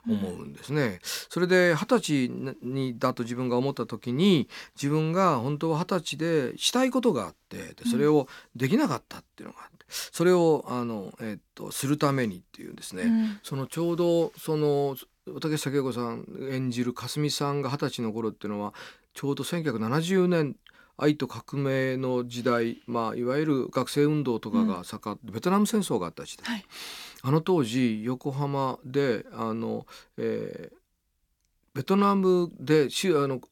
思うんですね、うん、それで二十歳だと自分が思った時に自分が本当は二十歳でしたいことがあってでそれをできなかったっていうのがあって。それをのちょうどその竹下恵子さん演じるかすみさんが二十歳の頃っていうのはちょうど1970年愛と革命の時代まあいわゆる学生運動とかが盛って、うん、ベトナム戦争があった時代、はい、あの当時横浜であの、えー、ベトナムでしゅあの